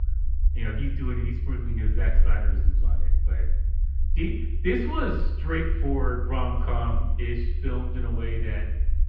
you know, he's doing it, he's sprinkling his Zack Snyderisms on it. But this was straightforward rom com ish filmed in a way that